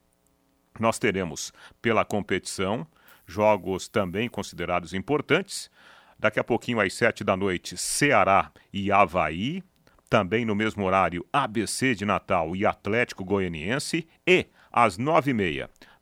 nós teremos pela competição jogos também considerados importantes, daqui a pouquinho às sete da noite, Ceará e Havaí, também no mesmo horário, ABC de Natal e Atlético Goianiense e às nove e meia,